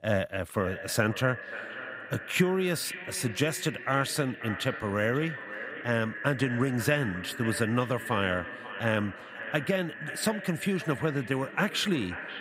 uh, uh, for a, a centre. A curious a suggested arson in Tipperary, um, and in Ringsend there was another fire. Um, again, some confusion of whether they were actually